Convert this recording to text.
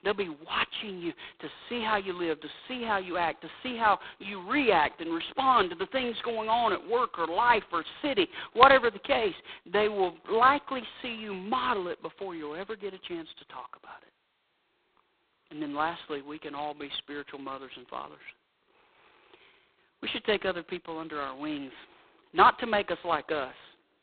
They'll be watching you to see how you live, to see how you act, to see how you react and respond to the things going on at work or life or city, whatever the case. They will likely see you model it before you'll ever get a chance to talk about it. And then, lastly, we can all be spiritual mothers and fathers. We should take other people under our wings, not to make us like us,